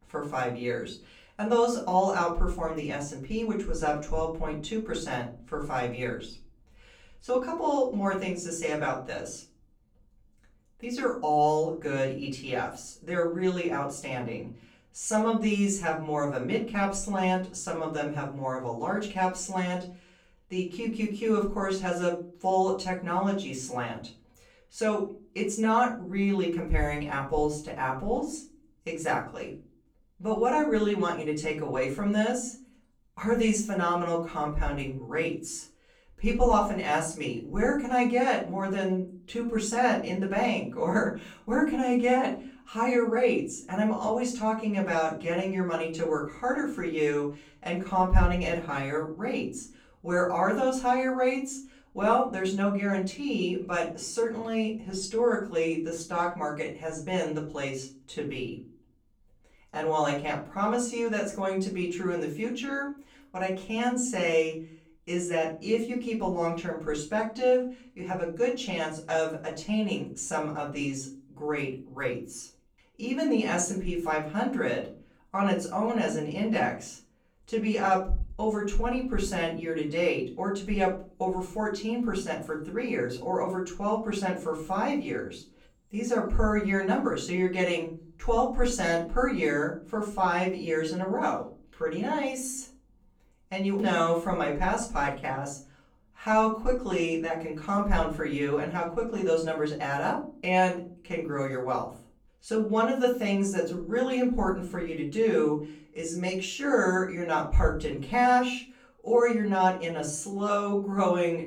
for five years. And those all outperformed the S&P, which was up 12.2% for five years. So a couple more things to say about this. These are all good ETFs. They're really outstanding. Some of these have more of a mid cap slant. Some of them have more of a large cap slant. The QQQ, of course, has a Full technology slant. So it's not really comparing apples to apples exactly. But what I really want you to take away from this are these phenomenal compounding rates. People often ask me, where can I get more than 2% in the bank? Or where can I get higher rates? And I'm always talking about getting your money to work harder for you and compounding at higher rates. Where are those higher rates? Well, there's no guarantee, but certainly historically the stock market has been the place to be. And while I can't promise you that's going to be true in the future, what I can say is that if you keep a long-term perspective, you have a good chance of attaining some of these great rates. Even the S&P 500 on its own as an index to be up over 20% year to date, or to be up over 14% for three years, or over 12% for five years. These are per year numbers. So you're getting 12% per year for five years in a row. Pretty nice. And you know from my past podcasts how quickly that can compound for you and how quickly those numbers add up and can grow your wealth. So, one of the things that's really important for you to do is make sure you're not parked in cash or you're not in a slow growing